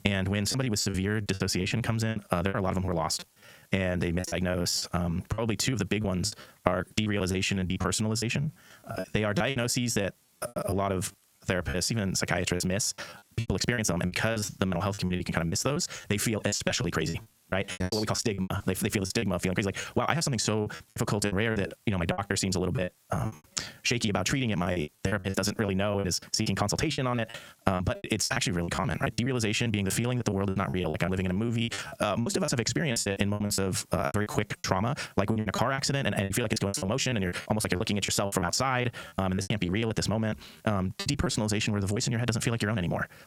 And when somebody with severe dissociation comes in, uh, there are a lot of them who are lost and they misdiagnose. Um, probably two of the big ones are derealization and depersonalization. Uh, they are diagnoses that uh, a lot of therapists, even psychiatrists, miss. People experience them. And because the mental health community can kind of miss those, they feel especially crazy, right? Yes. That what we call stigma. They f- they feel the stigma of feeling crazy. Like, wow, I have something so difficult and rare that you know my doctor seems a little bit um, shaky about treating it. My therapist doesn't really know and is seeking consultation on it. Um, but it, it's actually really common, right? Derealization being the feeling that the world is not real, like I'm living in a movie. Uh, most of us have experienced it in moments of uh, very quick trauma, like when you're in a car accident and, and you feel like it's going slow motion and you're almost like you're looking at yourself from outside um, and this can't be real at this moment. Um, depersonalization, where the voice in your head doesn't feel like your own anymore.